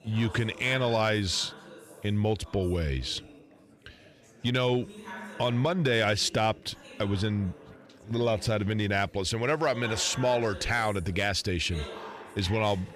you can analyze in multiple ways. You know, on Monday I stopped, I was in. Little outside of Indianapolis. And whenever I'm in a smaller town at the gas station, is when I'll